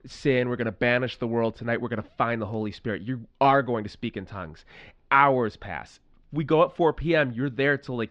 sin. We're gonna banish the world tonight. We're gonna find the Holy Spirit. You are going to speak in tongues. Hours pass. We go at 4 p.m. You're there till